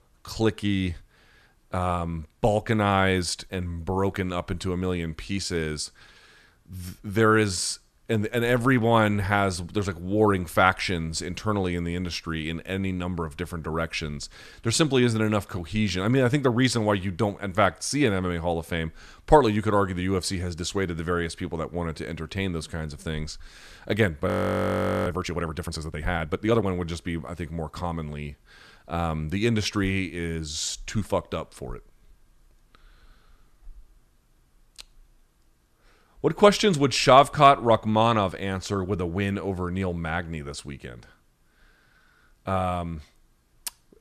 clicky, um, balkanized, and broken up into a million pieces. Th- there is. And, and everyone has, there's like warring factions internally in the industry in any number of different directions. There simply isn't enough cohesion. I mean, I think the reason why you don't, in fact, see an MMA Hall of Fame, partly you could argue the UFC has dissuaded the various people that wanted to entertain those kinds of things. Again, by virtue of whatever differences that they had. But the other one would just be, I think, more commonly, um, the industry is too fucked up for it. What questions would Shavkat Rachmanov answer with a win over Neil Magny this weekend? Um,